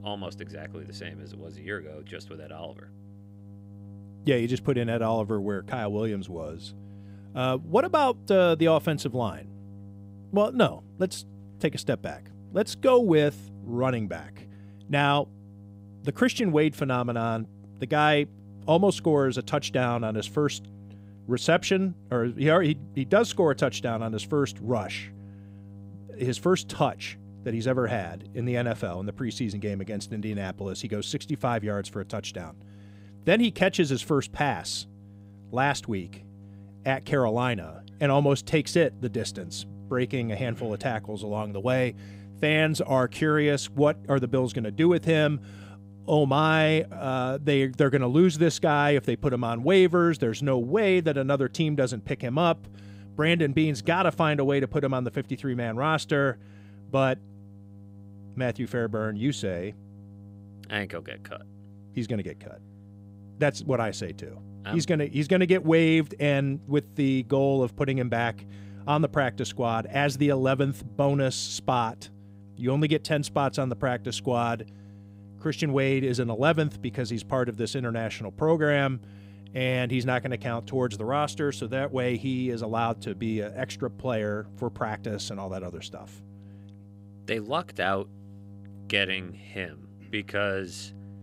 almost exactly the same as it was a year ago, just with Ed Oliver. Yeah, you just put in Ed Oliver where Kyle Williams was. Uh, what about uh, the offensive line? Well, no, let's take a step back. Let's go with running back. Now, the Christian Wade phenomenon, the guy almost scores a touchdown on his first reception, or he, already, he does score a touchdown on his first rush, his first touch that he's ever had in the NFL in the preseason game against Indianapolis. He goes 65 yards for a touchdown. Then he catches his first pass last week at Carolina, and almost takes it the distance, breaking a handful of tackles along the way. Fans are curious, what are the Bills going to do with him? Oh my, uh, they, they're going to lose this guy if they put him on waivers. There's no way that another team doesn't pick him up. Brandon Bean's got to find a way to put him on the 53-man roster. But, Matthew Fairburn, you say? I think he'll get cut. He's going to get cut. That's what I say, too. He's going he's gonna to get waived, and with the goal of putting him back on the practice squad as the 11th bonus spot. You only get 10 spots on the practice squad. Christian Wade is an 11th because he's part of this international program, and he's not going to count towards the roster. So that way, he is allowed to be an extra player for practice and all that other stuff. They lucked out getting him because